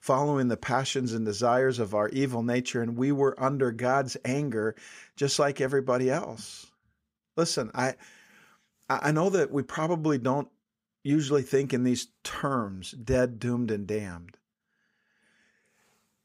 following the passions and desires of our evil nature and we were under god's anger just like everybody else listen i i know that we probably don't usually think in these terms dead doomed and damned